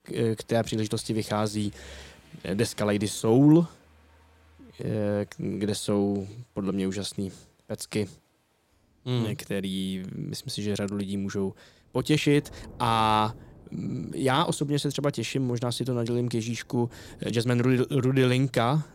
k té příležitosti vychází deska Lady Soul, kde jsou podle mě úžasný pecky, hmm. který myslím si, že řadu lidí můžou potěšit a já osobně se třeba těším, možná si to nadělím k Ježíšku, Jazzman Rudy, Rudy Linka